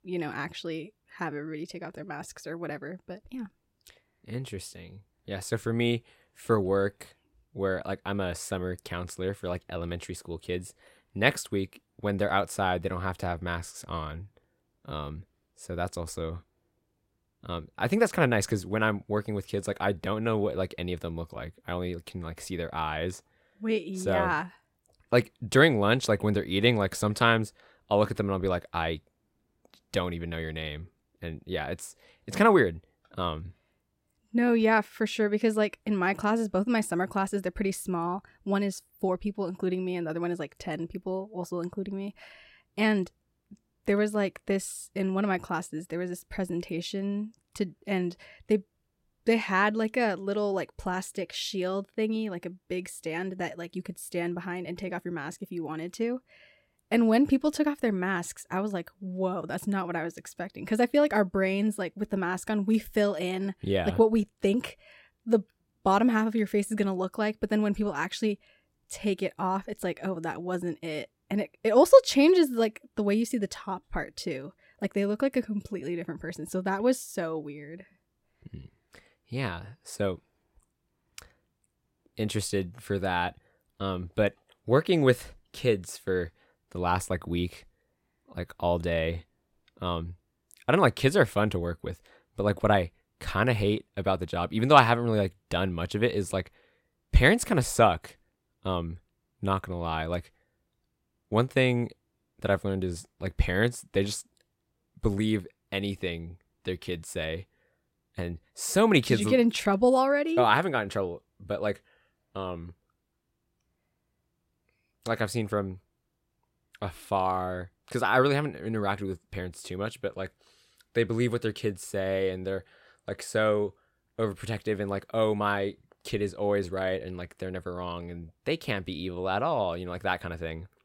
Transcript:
you know, actually have everybody take off their masks or whatever. But yeah, interesting. Yeah. So for me, for work, where like I'm a summer counselor for like elementary school kids. Next week, when they're outside, they don't have to have masks on. Um, so that's also, um, I think that's kind of nice because when I'm working with kids, like I don't know what like any of them look like. I only can like see their eyes. Wait, so, yeah. Like during lunch, like when they're eating, like sometimes I'll look at them and I'll be like I don't even know your name. And yeah, it's it's kind of weird. Um No, yeah, for sure because like in my classes, both of my summer classes, they're pretty small. One is four people including me and the other one is like 10 people also including me. And there was like this in one of my classes, there was this presentation to and they they had like a little like plastic shield thingy like a big stand that like you could stand behind and take off your mask if you wanted to and when people took off their masks i was like whoa that's not what i was expecting because i feel like our brains like with the mask on we fill in yeah. like what we think the bottom half of your face is going to look like but then when people actually take it off it's like oh that wasn't it and it, it also changes like the way you see the top part too like they look like a completely different person so that was so weird yeah, so interested for that. Um, but working with kids for the last like week, like all day, um, I don't know like kids are fun to work with, but like what I kind of hate about the job, even though I haven't really like done much of it is like parents kind of suck. Um, not gonna lie. Like one thing that I've learned is like parents, they just believe anything their kids say. And so many kids Did you get in trouble already. Oh, I haven't gotten in trouble, but like, um, like I've seen from afar because I really haven't interacted with parents too much, but like they believe what their kids say and they're like so overprotective and like, oh, my kid is always right and like they're never wrong and they can't be evil at all, you know, like that kind of thing.